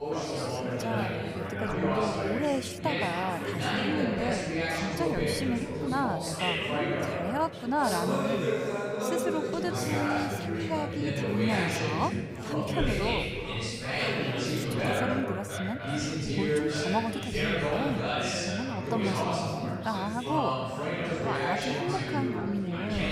진짜, 여태까지 운동을 오래 쉬다가 다시 했는데, 진짜 열심히 했구나. 내가 잘 해왔구나. 라는 스스로 뿌듯함이 생각이 들면서, 한편으로, 야, 요거 기초대사랑 늘었으면 뭘좀더 먹어도 되겠는데, 그러면 어떤 맛있는 거 먹을까 하고, 또 아주 행복한 고민을